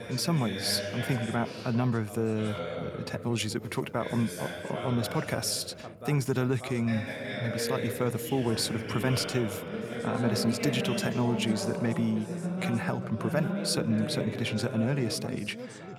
in some ways, I'm thinking about a number of the, the technologies that we've talked about on on this podcast. Things that are looking maybe slightly further forward, sort of preventative uh, medicines, digital technologies that maybe can help and prevent certain certain conditions at an earlier stage.